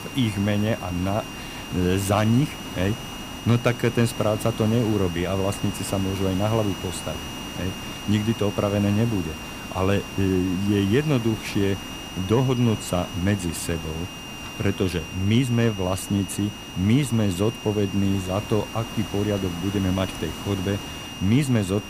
ich mene a na, za nich, hej, no tak ten správca to neurobí a vlastníci sa môžu aj na hlavu postaviť. Hej. Nikdy to opravené nebude. Ale je jednoduchšie dohodnúť sa medzi sebou, pretože my sme vlastníci, my sme zodpovední za to, aký poriadok budeme mať v tej chodbe, my sme